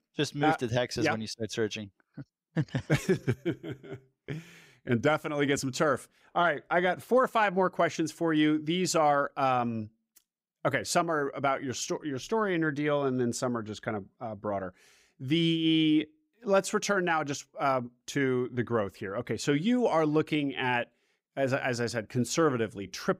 just move uh, to Texas yeah. when you start searching. and definitely get some turf. All right, I got four or five more questions for you. These are um, okay. Some are about your, sto- your story and your deal, and then some are just kind of uh, broader. The let's return now just uh, to the growth here. Okay, so you are looking at, as, as I said, conservatively